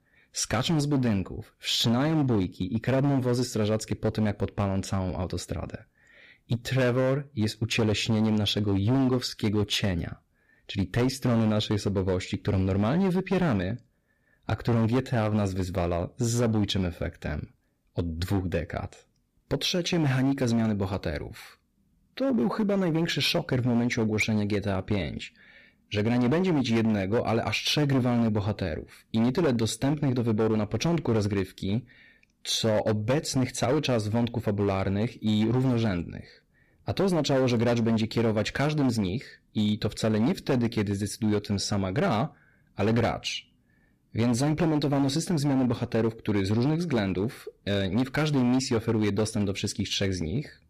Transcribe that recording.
skaczą z budynków, wstrzymają bójki i kradną wozy strażackie po tym, jak podpalą całą autostradę. I Trevor jest ucieleśnieniem naszego Jungowskiego cienia, czyli tej strony naszej osobowości, którą normalnie wypieramy, a którą GTA w nas wyzwala z zabójczym efektem od dwóch dekad. Po trzecie, mechanika zmiany bohaterów. To był chyba największy szoker w momencie ogłoszenia GTA V, że gra nie będzie mieć jednego, ale aż trzech grywalnych bohaterów i nie tyle dostępnych do wyboru na początku rozgrywki. Co obecnych cały czas wątków fabularnych i równorzędnych. A to oznaczało, że gracz będzie kierować każdym z nich i to wcale nie wtedy, kiedy zdecyduje o tym sama gra, ale gracz. Więc zaimplementowano system zmiany bohaterów, który z różnych względów nie w każdej misji oferuje dostęp do wszystkich trzech z nich,